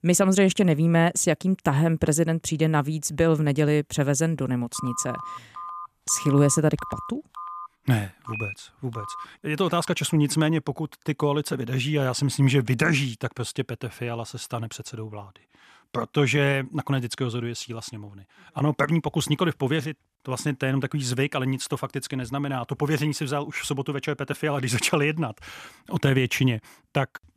My samozřejmě ještě nevíme, s jakým tahem prezident přijde navíc, byl v neděli převezen do nemocnice. Schyluje se tady k patu? Ne, vůbec, vůbec. Je to otázka času, nicméně pokud ty koalice vydrží, a já si myslím, že vydrží, tak prostě Petr Fiala se stane předsedou vlády. Protože nakonec vždycky je síla sněmovny. Ano, první pokus nikoli v pověřit, to vlastně to je jenom takový zvyk, ale nic to fakticky neznamená. A to pověření si vzal už v sobotu večer Petr Fiala, když začal jednat o té většině, tak